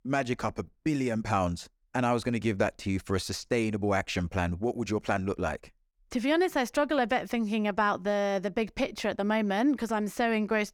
magic up a billion pounds, and I was going to give that to you for a sustainable action plan. What would your plan look like? To be honest, I struggle a bit thinking about the the big picture at the moment because I'm so